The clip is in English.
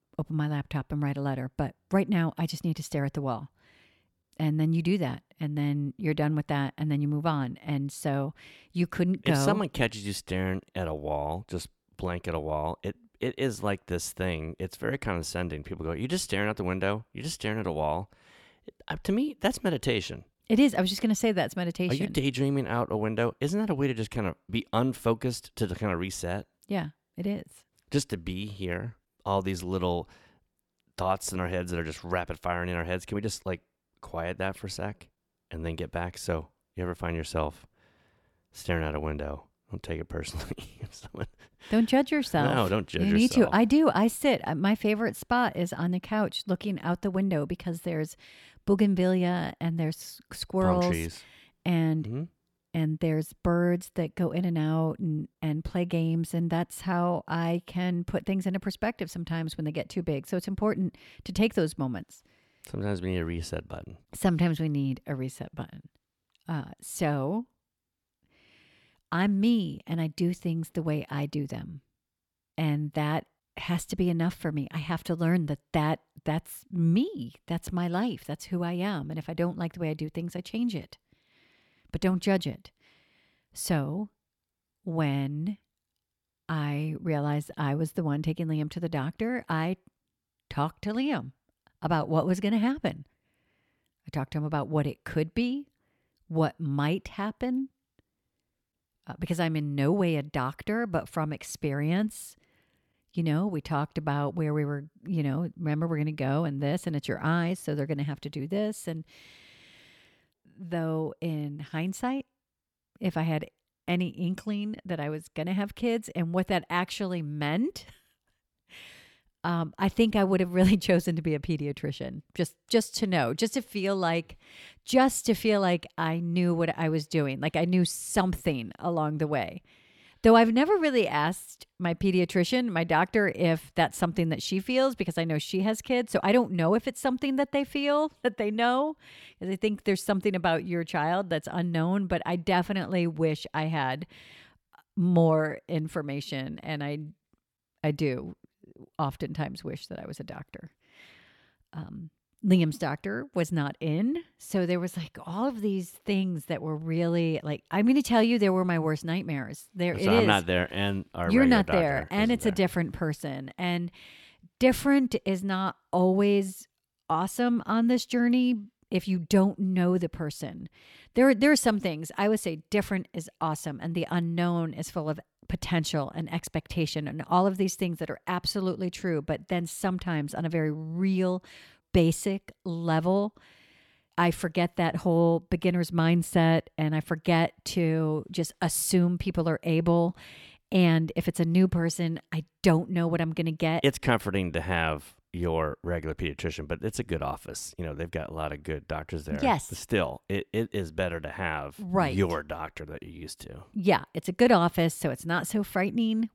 open my laptop and write a letter. But right now, I just need to stare at the wall. And then you do that. And then you're done with that. And then you move on. And so you couldn't go. If someone catches you staring at a wall, just blank at a wall, it, it is like this thing. It's very condescending. People go, You're just staring out the window. You're just staring at a wall. To me, that's meditation. It is. I was just going to say that's meditation. Are you daydreaming out a window? Isn't that a way to just kind of be unfocused to kind of reset? Yeah, it is just to be here all these little thoughts in our heads that are just rapid firing in our heads can we just like quiet that for a sec and then get back so you ever find yourself staring out a window don't take it personally don't judge yourself no don't judge yourself you need yourself. to i do i sit at my favorite spot is on the couch looking out the window because there's bougainvillea and there's squirrels Brunchies. and mm-hmm and there's birds that go in and out and, and play games and that's how i can put things into perspective sometimes when they get too big so it's important to take those moments sometimes we need a reset button sometimes we need a reset button uh, so i'm me and i do things the way i do them and that has to be enough for me i have to learn that that that's me that's my life that's who i am and if i don't like the way i do things i change it but don't judge it. So, when I realized I was the one taking Liam to the doctor, I talked to Liam about what was going to happen. I talked to him about what it could be, what might happen. Uh, because I'm in no way a doctor, but from experience, you know, we talked about where we were, you know, remember, we're going to go and this, and it's your eyes, so they're going to have to do this. And though in hindsight if i had any inkling that i was going to have kids and what that actually meant um i think i would have really chosen to be a pediatrician just just to know just to feel like just to feel like i knew what i was doing like i knew something along the way Though I've never really asked my pediatrician, my doctor, if that's something that she feels, because I know she has kids, so I don't know if it's something that they feel that they know. Because I think there's something about your child that's unknown, but I definitely wish I had more information, and I, I do, oftentimes wish that I was a doctor. Um, Liam's doctor was not in, so there was like all of these things that were really like I'm going to tell you there were my worst nightmares. There, so it I'm is. I'm not there, and our you're not there, doctor, and it's there. a different person. And different is not always awesome on this journey if you don't know the person. There, are, there are some things I would say. Different is awesome, and the unknown is full of potential and expectation, and all of these things that are absolutely true. But then sometimes on a very real Basic level. I forget that whole beginner's mindset and I forget to just assume people are able. And if it's a new person, I don't know what I'm going to get. It's comforting to have your regular pediatrician, but it's a good office. You know, they've got a lot of good doctors there. Yes. But still, it, it is better to have right. your doctor that you used to. Yeah, it's a good office. So it's not so frightening